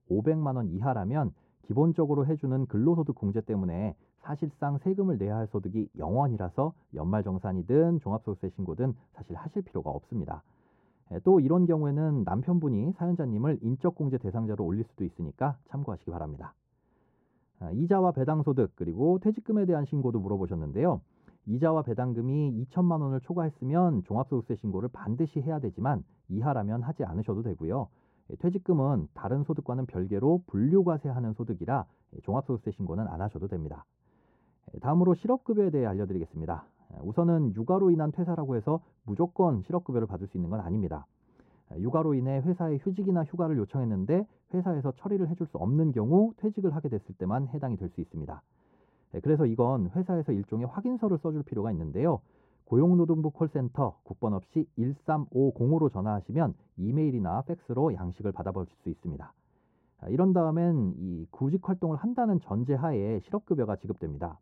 500만원 이하라면 기본적으로 해주는 근로소득 공제 때문에 사실상 세금을 내야 할 소득이 0원이라서 연말정산이든 종합소득세 신고든 사실 하실 필요가 없습니다. 또 이런 경우에는 남편분이 사연자님을 인적공제 대상자로 올릴 수도 있으니까 참고하시기 바랍니다. 이자와 배당소득 그리고 퇴직금에 대한 신고도 물어보셨는데요. 이자와 배당금이 2천만원을 초과했으면 종합소득세 신고를 반드시 해야 되지만 이하라면 하지 않으셔도 되고요. 퇴직금은 다른 소득과는 별개로 분류과세하는 소득이라 종합소득세 신고는 안 하셔도 됩니다. 다음으로 실업급여에 대해 알려드리겠습니다. 우선은 육아로 인한 퇴사라고 해서 무조건 실업급여를 받을 수 있는 건 아닙니다. 육아로 인해 회사에 휴직이나 휴가를 요청했는데 회사에서 처리를 해줄 수 없는 경우 퇴직을 하게 됐을 때만 해당이 될수 있습니다. 그래서 이건 회사에서 일종의 확인서를 써줄 필요가 있는데요. 고용노동부 콜센터 국번 없이 13505로 전화하시면 이메일이나 팩스로 양식을 받아보실 수 있습니다. 이런 다음엔 이 구직활동을 한다는 전제하에 실업급여가 지급됩니다.